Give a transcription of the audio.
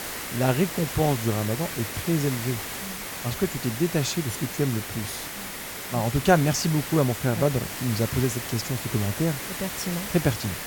la récompense du ramadan est très élevée, mmh. parce que tu t'es détaché de ce que tu aimes le plus. Mmh. Bah, en oui. tout cas, merci beaucoup à mon frère ouais. Badr qui nous a posé cette question et ce commentaire. Très pertinent. Très pertinent,